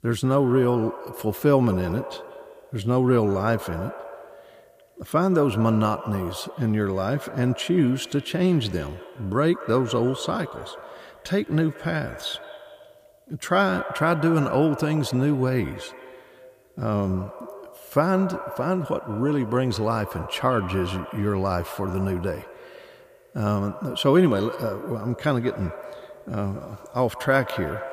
There's no real fulfillment in it, there's no real life in it find those monotonies in your life and choose to change them break those old cycles take new paths try try doing old things new ways um, find find what really brings life and charges your life for the new day um so anyway uh, well, i'm kind of getting uh, off track here